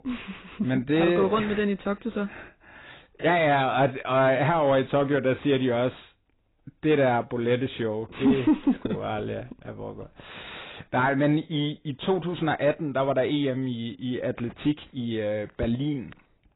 Men det... Har du gået rundt med den i Tokyo så? Ja, ja, og, og herovre i Tokyo, der siger de også, det der sjov. det skulle aldrig have Nej, men i, i 2018, der var der EM i, i Atletik i uh, Berlin,